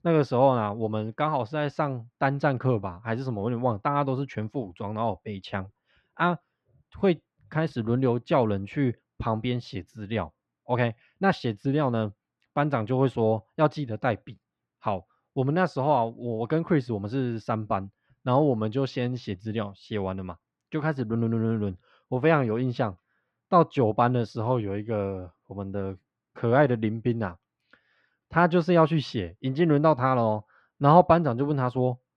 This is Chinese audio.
那个时候呢，我们刚好是在上单战课吧，还是什么？我有点忘了。大家都是全副武装，然后背枪啊，会开始轮流叫人去。旁边写资料，OK，那写资料呢？班长就会说要记得带笔。好，我们那时候啊，我跟 Chris 我们是三班，然后我们就先写资料，写完了嘛，就开始轮轮轮轮轮。我非常有印象，到九班的时候，有一个我们的可爱的林斌啊，他就是要去写，已经轮到他了，哦，然后班长就问他说